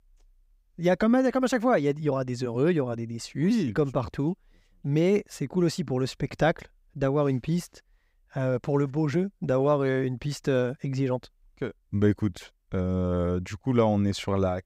y a comme à, comme à chaque fois, il y, y aura des heureux, il y aura des déçus, oui, c'est c'est comme c'est... partout. Mais c'est cool aussi pour le spectacle d'avoir une piste euh, pour le beau jeu d'avoir euh, une piste euh, exigeante. Okay. Bah ben écoute, euh, du coup, là on est sur la